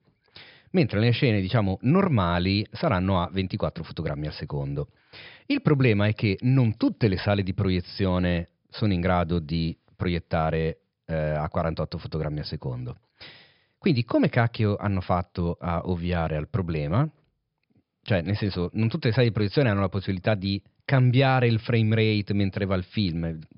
mentre le scene diciamo normali saranno a 24 fotogrammi al secondo. Il problema è che non tutte le sale di proiezione sono in grado di proiettare eh, a 48 fotogrammi al secondo. Quindi come cacchio hanno fatto a ovviare al problema? Cioè, nel senso, non tutte le sale di proiezione hanno la possibilità di Cambiare il frame rate mentre va il film,